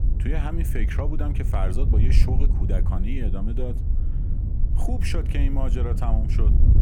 توی همین فکرها بودم که فرزاد با یه شوق کودکانی ادامه داد خوب شد که این ماجرا تمام شد